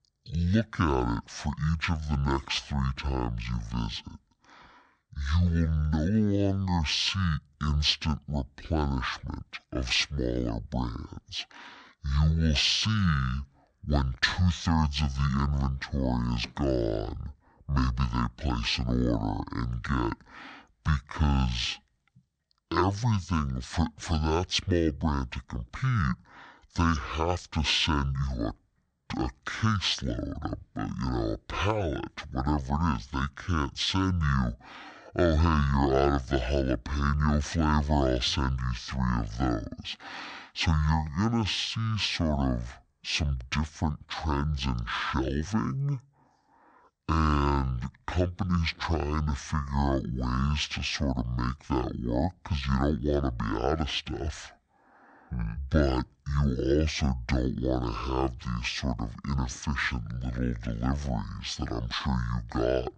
look at it for each of the next three times you visit you will no longer see instant replenishment of smaller brands you will see when two-thirds of the inventory is gone maybe they place an order and get because everything for, for that small brand to compete they have to send you a a caseload, a you know, a pallet, whatever it is, they can't send you. Oh, hey, you're out of the jalapeno flavor. I'll send you three of those. So you're gonna see sort of some different trends in shelving, and companies trying to figure out ways to sort of make that work because you don't want to be out of stuff, mm-hmm. but you also don't want to have these sort of inefficient little deliveries that I'm sure you got